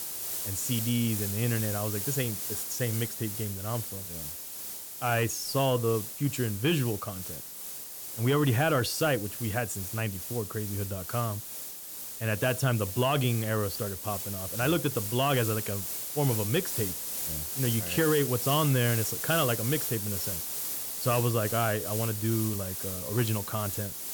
and cds and the internet i was like this ain't the same mixtape game that i'm from yeah. i saw the future in visual content and we already had our site which we had since 94 crazyhood.com and at that time, the blogging era started popping off. And I looked at the blog as like a form of a mixtape. Yeah. You know, you all curate right. what's on there and it's like, kind of like a mixtape in a sense. So I was like, all right, I want to do like uh, original content.